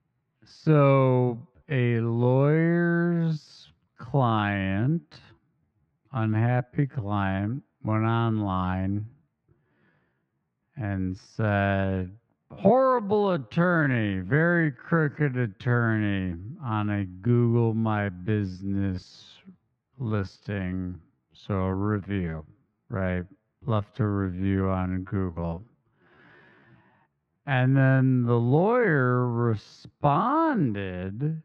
So, a lawyer's client, unhappy client went online and said, "Horrible attorney, very crooked attorney" on a Google My Business listing, so a review. Right, left a review on Google, and then the lawyer responded